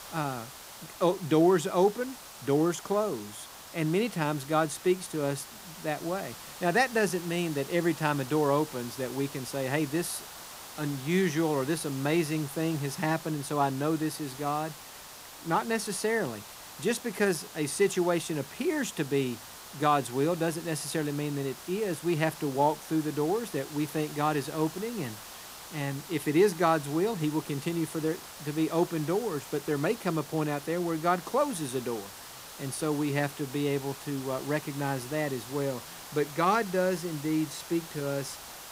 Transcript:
oh, doors open doors close and many times god speaks to us that way now that doesn't mean that every time a door opens that we can say hey this Unusual or this amazing thing has happened, and so I know this is God? Not necessarily. Just because a situation appears to be God's will doesn't necessarily mean that it is. We have to walk through the doors that we think God is opening, and, and if it is God's will, He will continue for there to be open doors, but there may come a point out there where God closes a door, and so we have to be able to uh, recognize that as well. But God does indeed speak to us